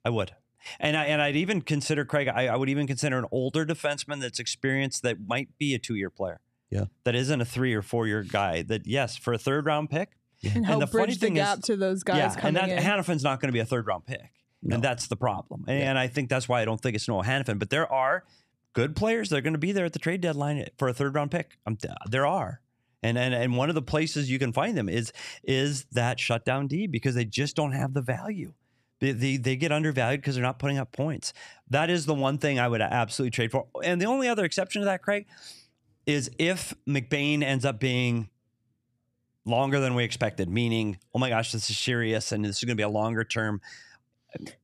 I would. And I and I'd even consider Craig, I, I would even consider an older defenseman that's experienced that might be a two-year player. Yeah. That isn't a three or four-year guy, that yes, for a third round pick. Yeah. And, and help the bridge funny the thing gap is, to those guys yeah. coming that, in. Yeah, and Hannafin's not going to be a third-round pick. No. And that's the problem. And, yeah. and I think that's why I don't think it's Noel Hannafin. But there are good players that are going to be there at the trade deadline for a third-round pick. Um, there are. And, and, and one of the places you can find them is, is that shutdown D because they just don't have the value. They, they, they get undervalued because they're not putting up points. That is the one thing I would absolutely trade for. And the only other exception to that, Craig, is if McBain ends up being longer than we expected meaning oh my gosh this is serious and this is going to be a longer term